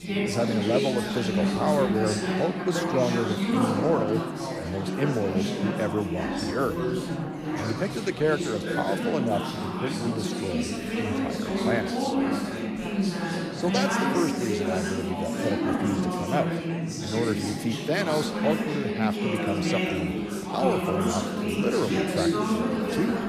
as having a level of physical power where Hulk was stronger than any mortal. And most immortals who ever walked the Earth, and depicted the character as powerful enough to completely destroy entire planets. So that's the first reason I believe that Hulk refused to come out. In order to defeat Thanos, Hulk would have to become something powerful enough to literally crack the Earth in two.